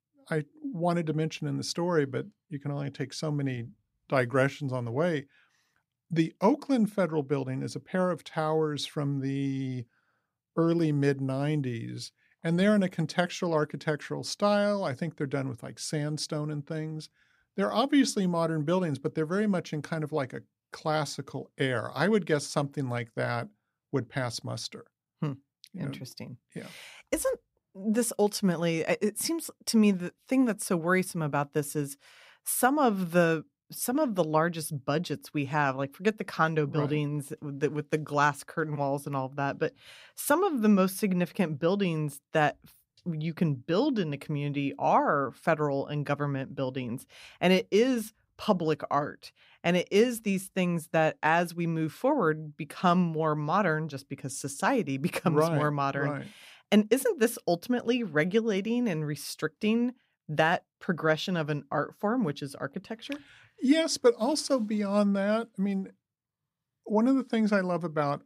I wanted to mention in the story, but you can only take so many digressions on the way. The Oakland Federal Building is a pair of towers from the early mid 90s, and they're in a contextual architectural style. I think they're done with like sandstone and things. They're obviously modern buildings, but they're very much in kind of like a classical air. I would guess something like that would pass muster interesting yeah. yeah isn't this ultimately it seems to me the thing that's so worrisome about this is some of the some of the largest budgets we have like forget the condo buildings right. with, the, with the glass curtain walls and all of that but some of the most significant buildings that you can build in the community are federal and government buildings and it is Public art. And it is these things that, as we move forward, become more modern just because society becomes right, more modern. Right. And isn't this ultimately regulating and restricting that progression of an art form, which is architecture? Yes, but also beyond that, I mean, one of the things I love about